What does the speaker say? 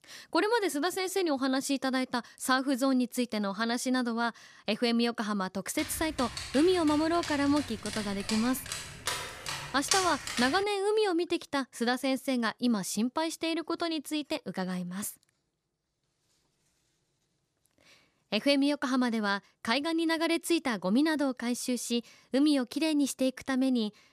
これまで須田先生にお話しいただいたサーフゾーンについてのお話などは FM 横浜特設サイト「海を守ろう」からも聞くことができます明日は長年海を見てきた須田先生が今心配していることについて伺います FM 横浜では海岸に流れ着いたゴミなどを回収し海をきれいにしていくために